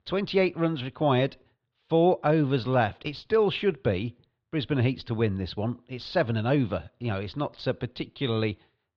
28 runs required, four overs left. It still should be Brisbane Heats to win this one. It's seven and over. You know, it's not so particularly